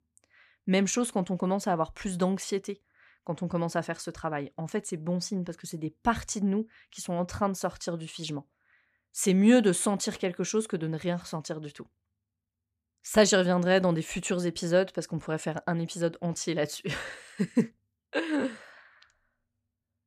Même chose quand on commence à avoir plus d'anxiété quand on commence à faire ce travail. En fait, c'est bon signe parce que c'est des parties de nous qui sont en train de sortir du figement. C'est mieux de sentir quelque chose que de ne rien ressentir du tout. Ça, j'y reviendrai dans des futurs épisodes parce qu'on pourrait faire un épisode entier là-dessus.